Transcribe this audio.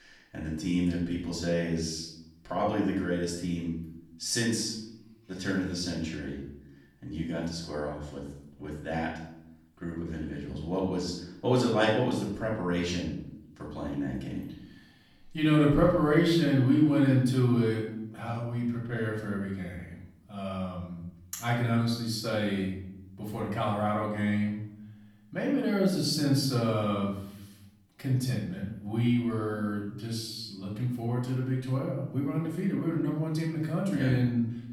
and the team that people say is probably the greatest team since the turn of the century and you got to square off with with that group of individuals what was what was it like what was the preparation for playing that game you know the preparation we went into it how we prepare for every game um i can honestly say before the colorado game maybe there was a sense of Contentment. We were just looking forward to the Big 12. We were undefeated. We were the number one team in the country. Yeah. And